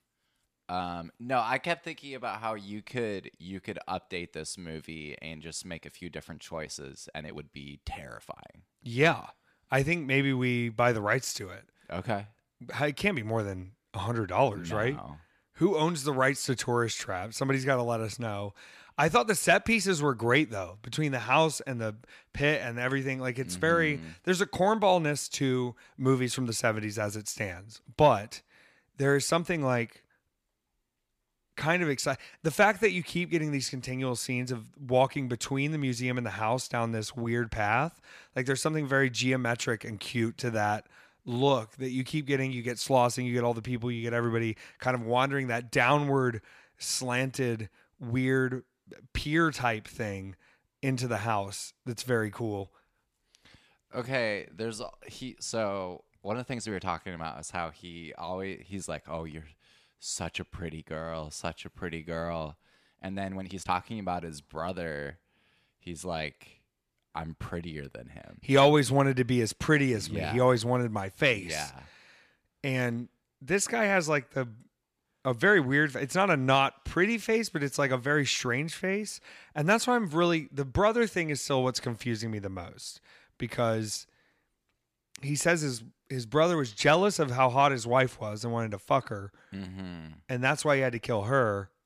no i kept thinking about how you could you could update this movie and just make a few different choices and it would be terrifying yeah i think maybe we buy the rights to it okay it can't be more than $100 no. right who owns the rights to tourist trap somebody's got to let us know I thought the set pieces were great, though, between the house and the pit and everything. Like, it's mm-hmm. very, there's a cornballness to movies from the 70s as it stands, but there is something like kind of exciting. The fact that you keep getting these continual scenes of walking between the museum and the house down this weird path, like, there's something very geometric and cute to that look that you keep getting. You get slossing, you get all the people, you get everybody kind of wandering that downward, slanted, weird, Peer type thing into the house that's very cool. Okay. There's he. So, one of the things we were talking about is how he always, he's like, Oh, you're such a pretty girl, such a pretty girl. And then when he's talking about his brother, he's like, I'm prettier than him. He always wanted to be as pretty as me. Yeah. He always wanted my face. Yeah. And this guy has like the, a very weird. It's not a not pretty face, but it's like a very strange face, and that's why I'm really the brother thing is still what's confusing me the most because he says his his brother was jealous of how hot his wife was and wanted to fuck her, mm-hmm. and that's why he had to kill her